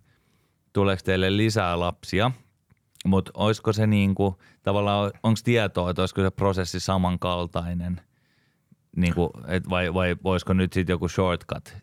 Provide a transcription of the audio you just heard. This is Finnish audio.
tuleeko teille lisää lapsia, mutta olisiko se niin kuin, tavallaan onko tietoa, että olisiko se prosessi samankaltainen, niin kuin, et vai, vai olisiko nyt sitten joku shortcut